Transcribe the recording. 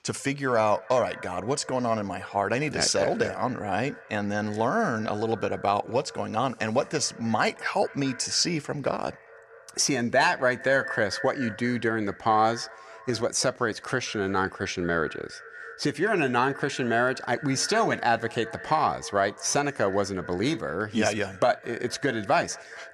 to figure out, all right, God, what's going on in my heart? I need yeah, to settle yeah, down, yeah. right? And then learn a little bit about what's going on and what this might help me to see from God. See, and that right there, Chris, what you do during the pause is what separates Christian and non Christian marriages. So, if you're in a non Christian marriage, I, we still would advocate the pause, right? Seneca wasn't a believer. He's, yeah, yeah, yeah, But it's good advice.